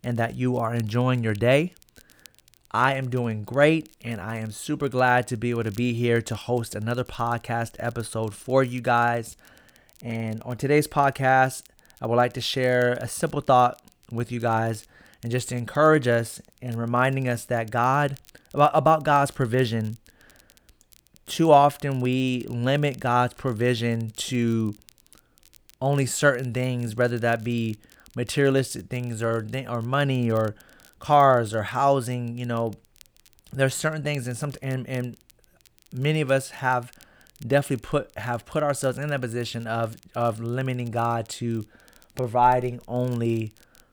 and that you are enjoying your day. I am doing great and I am super glad to be able to be here to host another podcast episode for you guys. And on today's podcast, I would like to share a simple thought with you guys just to encourage us and reminding us that God, about, about God's provision, too often we limit God's provision to only certain things, whether that be materialistic things or or money or cars or housing, you know, there's certain things and some, and, and many of us have definitely put, have put ourselves in that position of, of limiting God to providing only